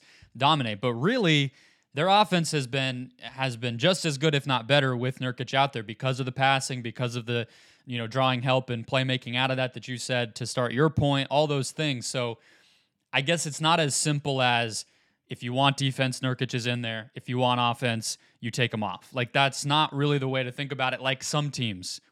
dominate. But really their offense has been has been just as good, if not better, with Nurkic out there because of the passing, because of the, you know, drawing help and playmaking out of that that you said to start your point, all those things. So I guess it's not as simple as if you want defense, Nurkic is in there. If you want offense, you take them off. Like that's not really the way to think about it, like some teams